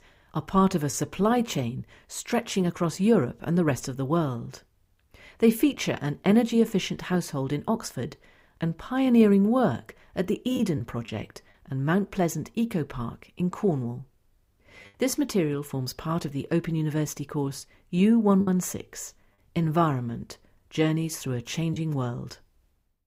are part of a supply chain stretching across Europe and the rest of the world. They feature an energy efficient household in Oxford and pioneering work at the Eden Project and Mount Pleasant Eco Park in Cornwall. This material forms part of the Open University course U116 Environment Journeys Through a Changing World.